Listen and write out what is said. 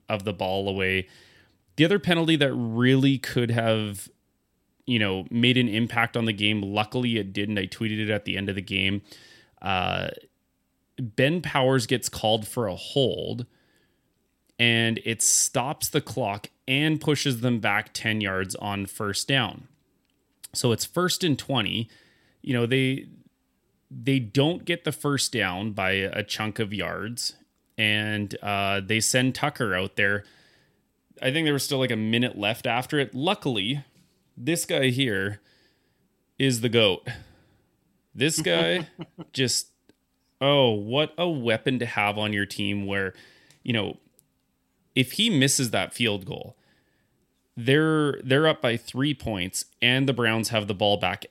of the ball away the other penalty that really could have you know made an impact on the game luckily it didn't i tweeted it at the end of the game uh, ben powers gets called for a hold and it stops the clock and pushes them back 10 yards on first down so it's first and twenty, you know they they don't get the first down by a chunk of yards, and uh, they send Tucker out there. I think there was still like a minute left after it. Luckily, this guy here is the goat. This guy just oh what a weapon to have on your team where, you know, if he misses that field goal. They're they're up by three points, and the Browns have the ball back